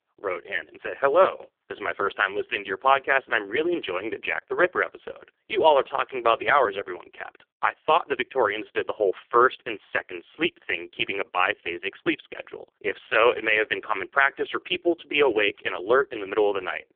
wrote in and said hello this is my first time listening to your podcast and i'm really enjoying the jack the ripper episode you all are talking about the hours everyone kept i thought the victorians did the whole first and second sleep thing keeping a biphasic sleep schedule if so it may have been common practice for people to be awake and alert in the middle of the night